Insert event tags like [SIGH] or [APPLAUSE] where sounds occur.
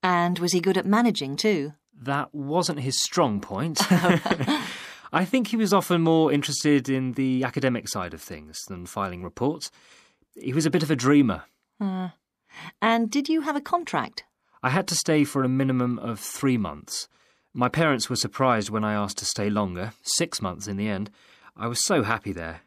And was he good at managing too? That wasn't his strong point. [LAUGHS] [LAUGHS] I think he was often more interested in the academic side of things than filing reports. He was a bit of a dreamer. Uh, and did you have a contract? I had to stay for a minimum of three months. My parents were surprised when I asked to stay longer, six months in the end. I was so happy there.